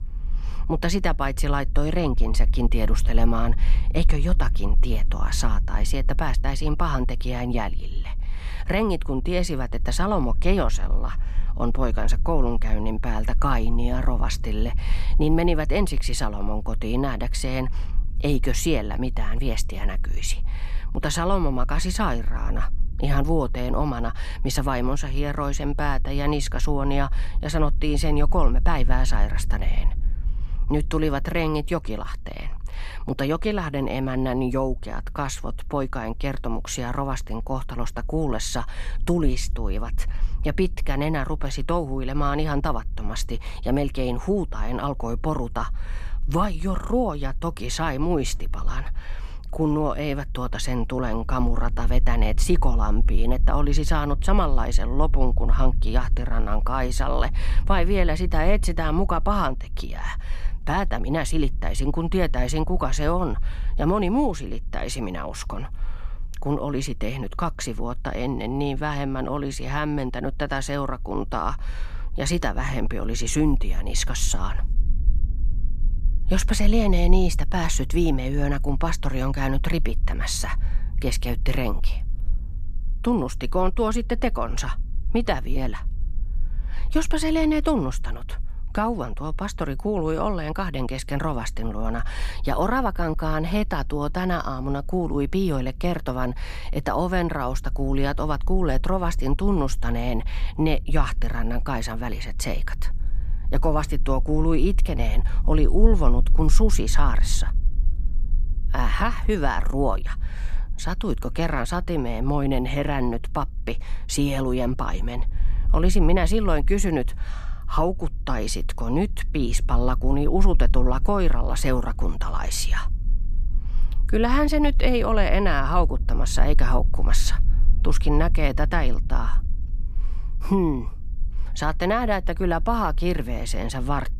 Mutta sitä paitsi laittoi renkinsäkin tiedustelemaan, eikö jotakin tietoa saataisi, että päästäisiin pahantekijän jäljille. Rengit kun tiesivät, että Salomo Kejosella on poikansa koulunkäynnin päältä kainia rovastille, niin menivät ensiksi Salomon kotiin nähdäkseen, Eikö siellä mitään viestiä näkyisi, mutta salomo makasi sairaana ihan vuoteen omana, missä vaimonsa hieroisen päätä ja niskasuonia ja sanottiin sen jo kolme päivää sairastaneen. Nyt tulivat rengit Jokilahteen, mutta Jokilahden emännän joukeat kasvot poikain kertomuksia rovastin kohtalosta kuullessa tulistuivat, ja pitkä nenä rupesi touhuilemaan ihan tavattomasti, ja melkein huutaen alkoi poruta, vai jo ruoja toki sai muistipalan. Kun nuo eivät tuota sen tulen kamurata vetäneet sikolampiin, että olisi saanut samanlaisen lopun kuin hankki jahtirannan kaisalle, vai vielä sitä etsitään muka pahantekijää, Päätä minä silittäisin, kun tietäisin, kuka se on ja moni muu silittäisi minä uskon. Kun olisi tehnyt kaksi vuotta ennen, niin vähemmän olisi hämmentänyt tätä seurakuntaa ja sitä vähempi olisi syntiä niskassaan. Jospa se lienee niistä päässyt viime yönä, kun pastori on käynyt ripittämässä, keskeytti renki. Tunnustikoon sitten tekonsa. Mitä vielä? Jospa se lienee tunnustanut. Kauan tuo pastori kuului olleen kahden kesken rovastin luona, ja oravakankaan heta tuo tänä aamuna kuului piioille kertovan, että ovenrausta kuulijat ovat kuulleet rovastin tunnustaneen ne jahtirannan kaisan väliset seikat. Ja kovasti tuo kuului itkeneen, oli ulvonut kuin susi saarissa. Ähä, hyvä ruoja! Satuitko kerran satimeen moinen herännyt pappi, sielujen paimen? Olisin minä silloin kysynyt, haukuttaisitko nyt piispalla kuni usutetulla koiralla seurakuntalaisia? Kyllähän se nyt ei ole enää haukuttamassa eikä haukkumassa. Tuskin näkee tätä iltaa. Hmm. Saatte nähdä, että kyllä paha kirveeseensä